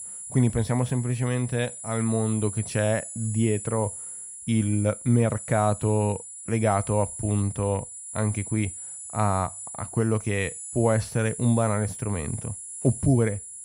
Quindi pensiamo semplicemente al mondo che c'è dietro il mercato legato appunto, anche qui, a, a quello che può essere un banale strumento. Oppure